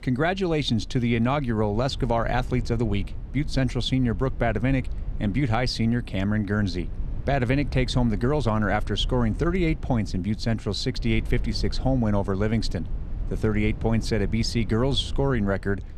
congratulations to the inaugural lescovar athletes of the week butte central senior brooke badovinik and butte high senior cameron guernsey badovinik takes home the girls honor after scoring 38 points in butte central's 68-56 home win over livingston the 38 points set a bc girls scoring record